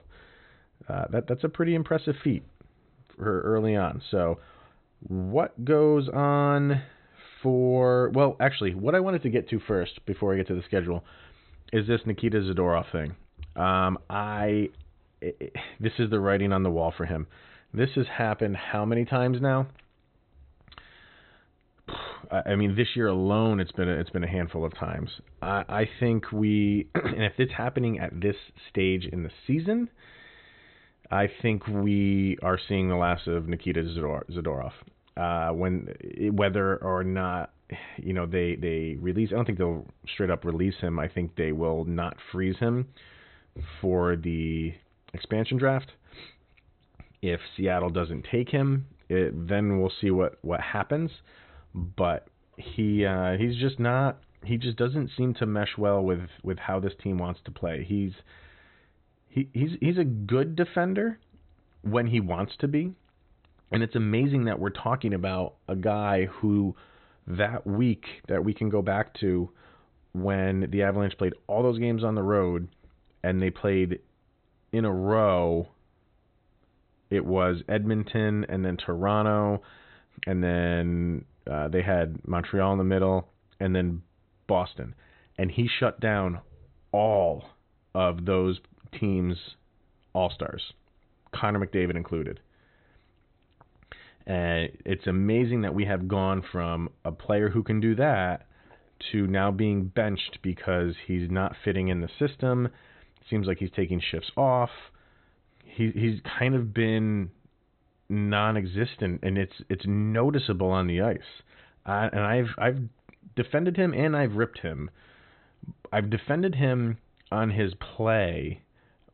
uh, that that's a pretty impressive feat for her early on. So what goes on for well actually what I wanted to get to first before I get to the schedule is this Nikita Zadorov thing. Um, I it, it, this is the writing on the wall for him. This has happened how many times now? I mean, this year alone, it's been a, it's been a handful of times. I, I think we, and if it's happening at this stage in the season, I think we are seeing the last of Nikita Zadorov. Zdor- uh, when whether or not you know they, they release, I don't think they'll straight up release him. I think they will not freeze him for the expansion draft. If Seattle doesn't take him, it, then we'll see what what happens but he uh, he's just not he just doesn't seem to mesh well with with how this team wants to play. He's he he's, he's a good defender when he wants to be. And it's amazing that we're talking about a guy who that week that we can go back to when the Avalanche played all those games on the road and they played in a row it was Edmonton and then Toronto and then uh, they had Montreal in the middle and then Boston. And he shut down all of those teams, all stars, Connor McDavid included. And it's amazing that we have gone from a player who can do that to now being benched because he's not fitting in the system. It seems like he's taking shifts off. He, he's kind of been. Non-existent, and it's it's noticeable on the ice. Uh, and I've I've defended him, and I've ripped him. I've defended him on his play.